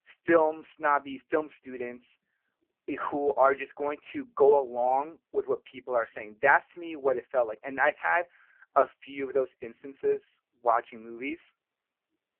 film snobby film students who are just going to go along with what people are saying that's to me what it felt like and i've had a few of those instances watching movies